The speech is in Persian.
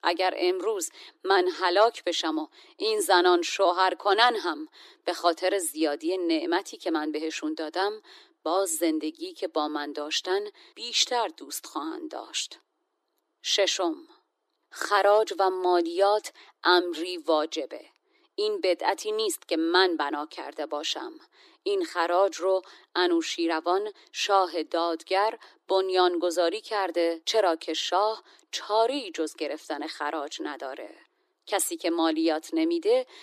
اگر امروز من هلاک بشم و این زنان شوهر کنن هم به خاطر زیادی نعمتی که من بهشون دادم باز زندگی که با من داشتن بیشتر دوست خواهند داشت ششم خراج و مالیات امری واجبه این بدعتی نیست که من بنا کرده باشم این خراج رو انوشیروان شاه دادگر بنیانگذاری کرده چرا که شاه چاری جز گرفتن خراج نداره کسی که مالیات نمیده